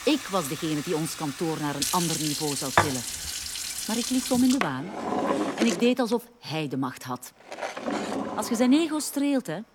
Ik was degene die ons kantoor naar een ander niveau zou tillen. Maar ik liet Tom in de waan en ik deed alsof hij de macht had. Als je zijn ego streelt,